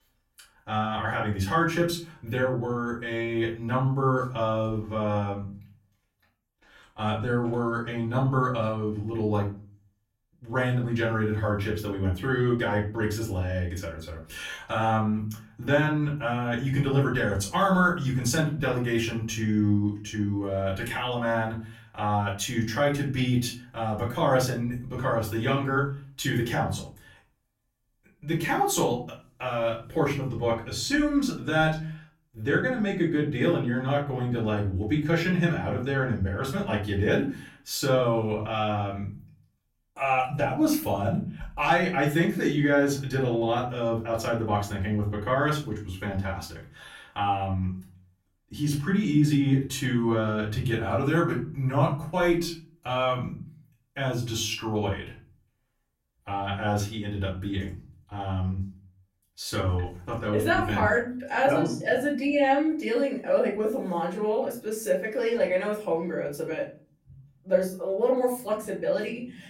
are having these hardships there were a number of um, uh, there were a number of little like randomly generated hardships that we went through guy breaks his leg etc cetera, etc cetera. Um, then uh you can deliver dareth's armor you can send a delegation to to uh to Calaman uh to try to beat uh Bakaris and Bacarus the younger to the council the council uh portion of the book assumes that they're going to make a good deal and you're not going to like whoopee cushion him out of there in embarrassment like you did so um That was fun. I I think that you guys did a lot of outside the box thinking with Bakaris, which was fantastic. Um, He's pretty easy to uh, to get out of there, but not quite um, as destroyed uh, as he ended up being. Um, So I thought that was. Is that hard as as a DM dealing like with a module specifically? Like I know with homebrew, it's a bit. There's a little more flexibility,